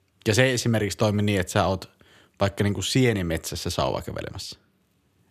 Ja se esimerkiksi toimii niin, että sä oot vaikka niinku sienimetsässä sauvakävelemässä,